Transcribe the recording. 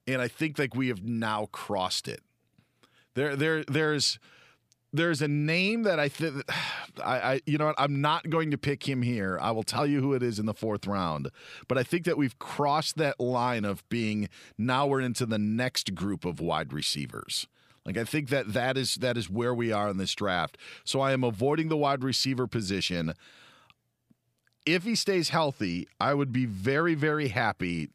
And I think like we have now crossed it. There, there there's there's a name that I think I you know what? I'm not going to pick him here. I will tell you who it is in the fourth round. But I think that we've crossed that line of being. Now we're into the next group of wide receivers. Like I think that that is that is where we are in this draft. So I am avoiding the wide receiver position. If he stays healthy, I would be very very happy